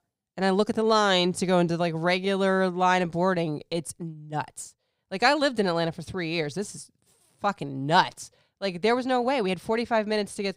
and I look at the line to go into like regular line of boarding. It's nuts. Like, I lived in Atlanta for three years. This is fucking nuts. Like, there was no way. We had 45 minutes to get